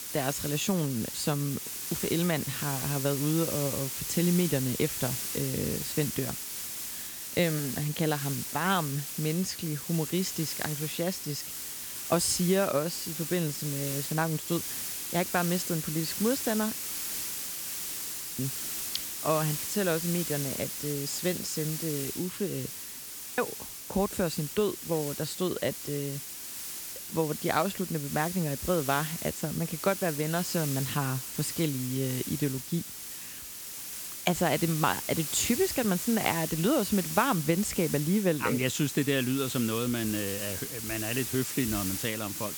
deres relation, som Uffe Ellemann har, har været ude og, og fortælle medierne efter øh, Svend dør. Øh, han kalder ham varm, menneskelig, humoristisk, entusiastisk og siger også i forbindelse med Svend Arkunds død, jeg har ikke bare mistet en politisk modstander, ven og han fortæller også i medierne at Svend sendte uffe brev kort før sin død hvor der stod at hvor de afsluttende bemærkninger i brevet var at man kan godt være venner selvom man har forskellige ideologi Altså, er det, meget, er det typisk, at man sådan, er, at det lyder som et varmt venskab alligevel. Jamen, jeg synes, det der lyder som noget, man, øh, er, man er lidt høflig, når man taler om folk,